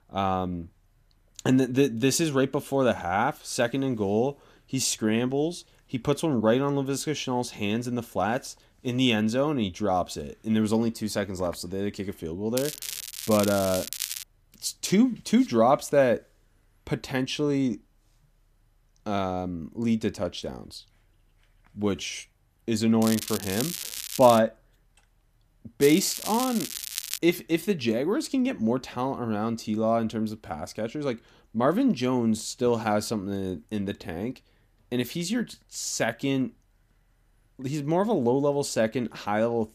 and th- th- this is right before the half, second and goal. He scrambles. He puts one right on LaVisca Chanel's hands in the flats in the end zone, and he drops it. And there was only two seconds left, so they had to kick a field goal there. But – uh it's two two drops that potentially um lead to touchdowns which is annoying for him but based on if if the jaguars can get more talent around t-law in terms of pass catchers like marvin jones still has something in the tank and if he's your second He's more of a low-level second, high-level